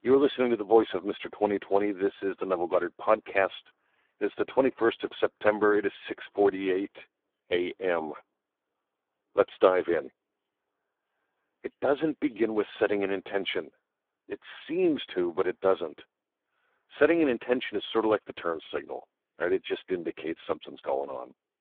you're listening to the voice of mr 2020 this is the neville goddard podcast it's the 21st of september it is 6:48 a.m let's dive in it doesn't begin with setting an intention it seems to but it doesn't setting an intention is sort of like the turn signal right it just indicates something's going on